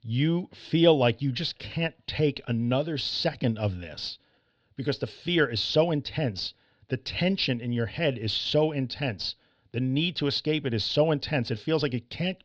You feel like you just can't take another second of this because the fear is so intense. The tension in your head is so intense. The need to escape it is so intense. It feels like it can't